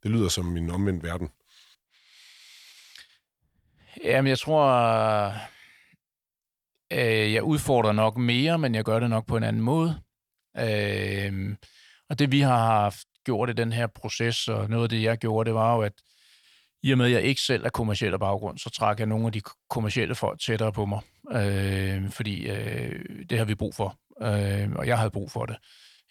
Det lyder som en omvendt verden. Jamen, jeg tror, øh, jeg udfordrer nok mere, men jeg gør det nok på en anden måde. Øh, og det, vi har haft gjort i den her proces, og noget af det, jeg gjorde, det var jo, at i og med, at jeg ikke selv er kommersiel baggrund, så trækker jeg nogle af de kommersielle folk tættere på mig, øh, fordi øh, det har vi brug for, øh, og jeg havde brug for det.